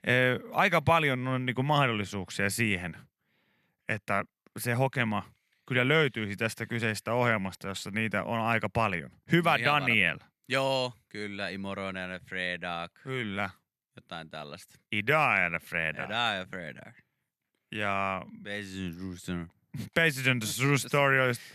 E, aika paljon on niin kuin, mahdollisuuksia siihen, että se hokema kyllä löytyisi tästä kyseisestä ohjelmasta, jossa niitä on aika paljon. Hyvä Ihan Daniel. Vanha. Joo, kyllä. I kyllä. I die, Freda. I die, Freda. ja Fredak. Kyllä. Jotain tällaista. Idäelle Fredag. Ja...